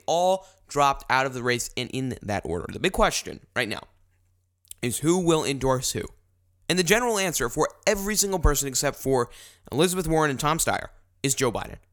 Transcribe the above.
all dropped out of the race and in that order. The big question right now is who will endorse who? And the general answer for every single person except for Elizabeth Warren and Tom Steyer is Joe Biden.